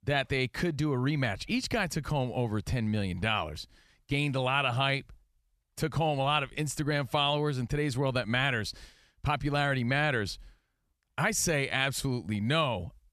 that they could do a rematch. Each guy took home over ten million dollars, gained a lot of hype, took home a lot of Instagram followers. In today's world, that matters. Popularity matters. I say absolutely no,